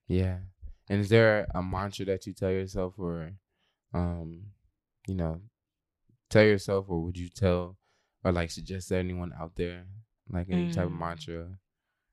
Yeah. And is there a mantra that you tell yourself or, um, you know, tell yourself or would you tell or like suggest to anyone out there? Like any mm. type of mantra?